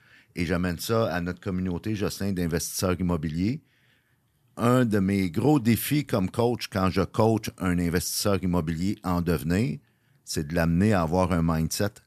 Et j'amène ça à notre communauté Jocelyn d'investisseurs immobiliers. Un de mes gros défis comme coach quand je coach un investisseur immobilier en devenir, c'est de l'amener à avoir un mindset